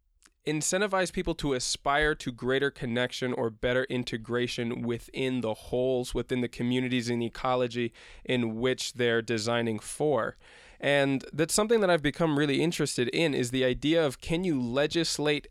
Incentivize people to aspire to greater connection or better integration within the holes within the communities and ecology in which they're designing for. And that's something that I've become really interested in is the idea of can you legislate